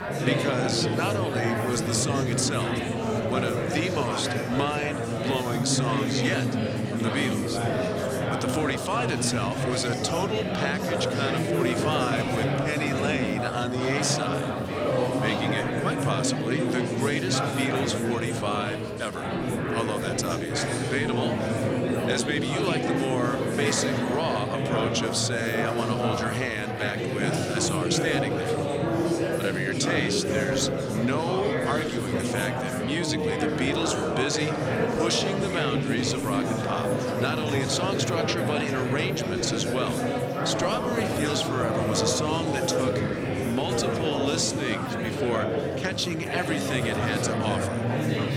Because not only was the song itself one of the most mind blowing songs yet from the Beatles, but the 45 itself was a total package kind of 45 with Penny Lane on the A side, making it quite possibly the greatest Beatles 45 ever. Although that's obviously debatable, as maybe you like the more basic, raw approach of, say, I want to hold your hand, backed with I saw her standing there. Whatever your taste, there's no arguing the fact that musically the Beatles were busy pushing the boundaries of rock and pop, not only in song structure but in arrangements as well. Strawberry Fields Forever was a song that took multiple listenings before catching everything it had to offer.